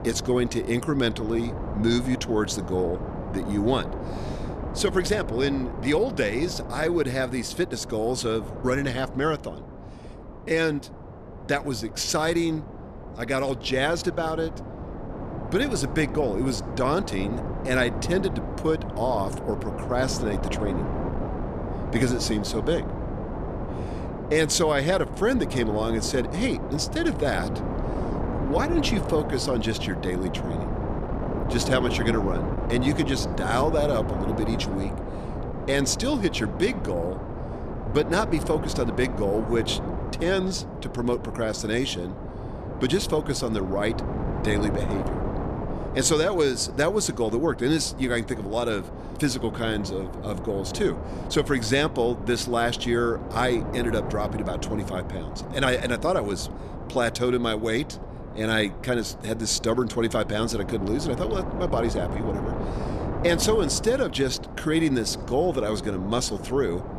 it's going to incrementally move you towards the goal that you want. So, for example, in the old days, I would have these fitness goals of running a half marathon, and that was exciting. I got all jazzed about it. But it was a big goal. It was daunting. And I tended to put off or procrastinate the training because it seemed so big. And so I had a friend that came along and said, Hey, instead of that, why don't you focus on just your daily training, just how much you're going to run? And you can just dial that up a little bit each week and still hit your big goal, but not be focused on the big goal, which tends to promote procrastination, but just focus on the right. Daily behavior, and so that was that was a goal that worked. And this, you know, I can think of a lot of physical kinds of, of goals too. So, for example, this last year, I ended up dropping about twenty five pounds, and I and I thought I was plateaued in my weight, and I kind of had this stubborn twenty five pounds that I couldn't lose, and I thought, well, my body's happy, whatever. And so, instead of just creating this goal that I was going to muscle through